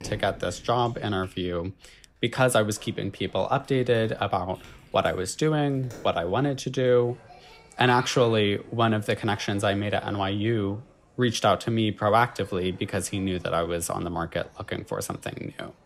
to get this job interview because I was keeping people updated about what I was doing, what I wanted to do. And actually, one of the connections I made at NYU reached out to me proactively because he knew that I was on the market looking for something new.